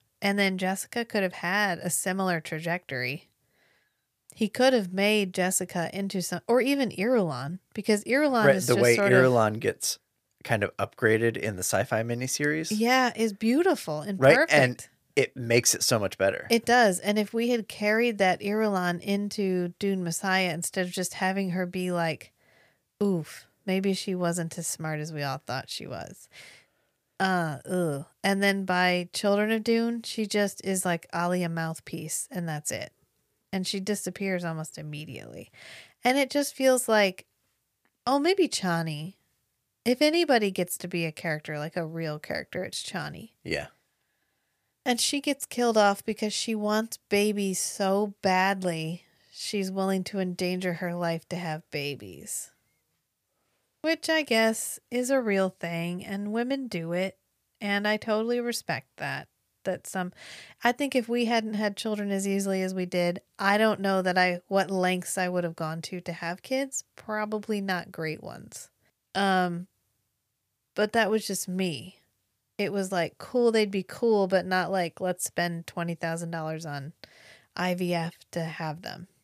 And then Jessica could have had a similar trajectory. He could have made Jessica into some, or even Irulan, because Irulan right, the is the way sort Irulan of, gets kind of upgraded in the sci fi miniseries. Yeah, is beautiful and right? perfect. And it makes it so much better. It does. And if we had carried that Irulan into Dune Messiah instead of just having her be like, oof, maybe she wasn't as smart as we all thought she was uh ugh. and then by children of dune she just is like ali a mouthpiece and that's it and she disappears almost immediately and it just feels like oh maybe chani if anybody gets to be a character like a real character it's chani. yeah. and she gets killed off because she wants babies so badly she's willing to endanger her life to have babies which I guess is a real thing and women do it and I totally respect that. That some I think if we hadn't had children as easily as we did, I don't know that I what lengths I would have gone to to have kids, probably not great ones. Um but that was just me. It was like cool, they'd be cool, but not like let's spend $20,000 on IVF to have them.